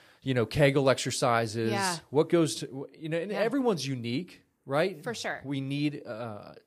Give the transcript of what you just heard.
you know kegel exercises, yeah. what goes to you know and yeah. everyone's unique, right? for sure we need